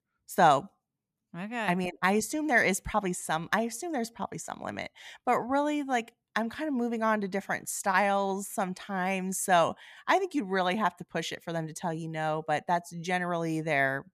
so. Okay. I mean, I assume there is probably some I assume there's probably some limit. But really like I'm kind of moving on to different styles sometimes, so I think you'd really have to push it for them to tell you no, but that's generally their